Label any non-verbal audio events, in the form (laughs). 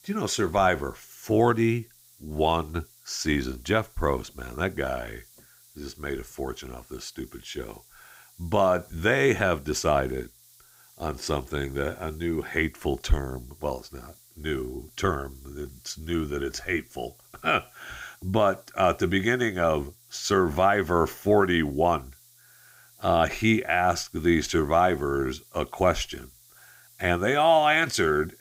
Do you know Survivor 41 season? Jeff Prost, man, that guy just made a fortune off this stupid show. But they have decided on something that a new hateful term. Well, it's not. New term. It's new that it's hateful. (laughs) but uh, at the beginning of Survivor 41, uh, he asked the survivors a question and they all answered.